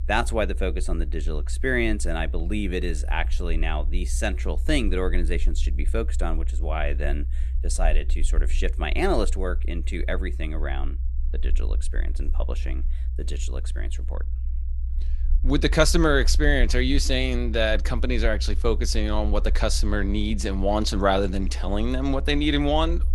that's why the focus on the digital experience. And I believe it is actually now the central thing that organizations should be focused on, which is why I then decided to sort of shift my analyst work into everything around the digital experience and publishing the digital experience report. With the customer experience, are you saying that companies are actually focusing on what the customer needs and wants rather than telling them what they need and want?